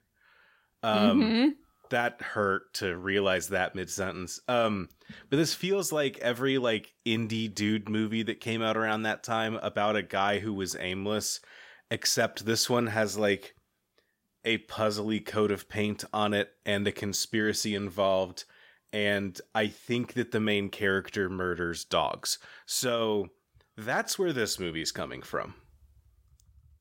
Um, hmm that hurt to realize that mid-sentence um, but this feels like every like indie dude movie that came out around that time about a guy who was aimless except this one has like a puzzly coat of paint on it and a conspiracy involved and i think that the main character murders dogs so that's where this movie's coming from